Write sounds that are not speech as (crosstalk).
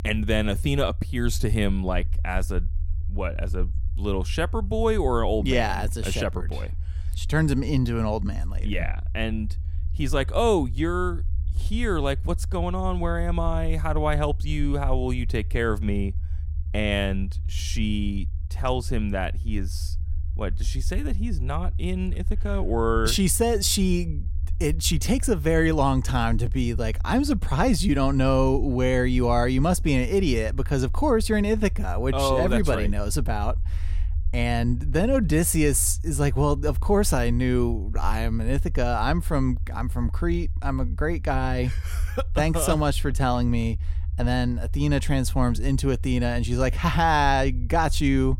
And then Athena appears to him, like as a what? As a little shepherd boy, or an old yeah. Man? As a, a shepherd. shepherd boy, she turns him into an old man later. Yeah, and he's like, "Oh, you're here. Like, what's going on? Where am I? How do I help you? How will you take care of me?" And she. Tells him that he is what does she say that he's not in Ithaca or she says she it she takes a very long time to be like I'm surprised you don't know where you are you must be an idiot because of course you're in Ithaca which oh, everybody right. knows about and then Odysseus is like well of course I knew I am in Ithaca I'm from I'm from Crete I'm a great guy (laughs) thanks so much for telling me. And then Athena transforms into Athena, and she's like, "Ha got you!